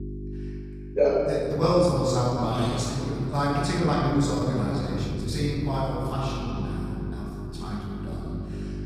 yeah, the, the world's full of sound bites. Like particularly, like news organisations, they seem quite old fashioned now. Now the times moved on.